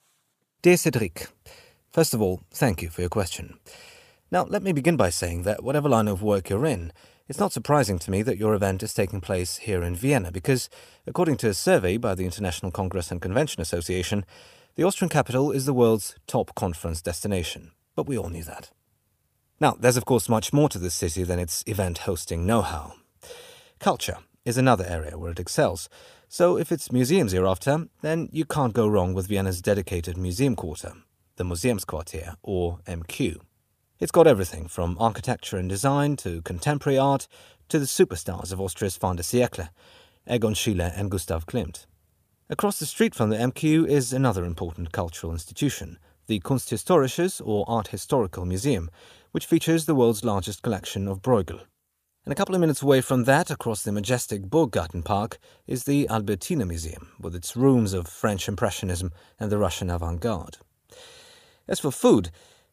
Dear Cédric, first of all, thank you for your question. Now, let me begin by saying that whatever line of work you're in, it's not surprising to me that your event is taking place here in Vienna, because according to a survey by the International Congress and Convention Association, the Austrian capital is the world's top conference destination. But we all knew that. Now, there's of course much more to this city than its event hosting know how. Culture is another area where it excels. So if it's museums you're after, then you can't go wrong with Vienna's dedicated museum quarter, the Museumsquartier, or MQ. It's got everything from architecture and design to contemporary art to the superstars of Austria's fin de siècle, Egon Schiele and Gustav Klimt. Across the street from the MQ is another important cultural institution, the Kunsthistorisches or Art Historical Museum, which features the world's largest collection of Bruegel. And a couple of minutes away from that, across the majestic Burggarten Park, is the Albertina Museum, with its rooms of French Impressionism and the Russian avant garde. As for food,